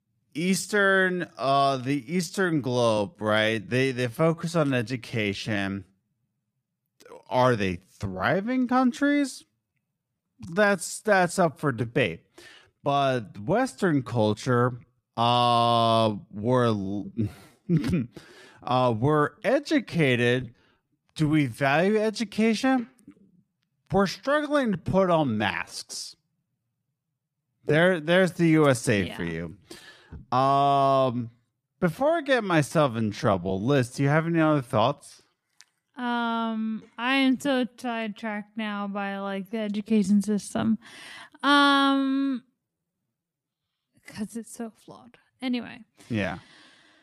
Eastern uh the eastern globe, right? They they focus on education. Are they thriving countries? That's that's up for debate. But western culture uh are uh were educated do we value education? We're struggling to put on masks. There, There's the USA yeah. for you. Um, before I get myself in trouble, Liz, do you have any other thoughts? Um, I am so sidetracked now by, like, the education system. Because um, it's so flawed. Anyway. Yeah.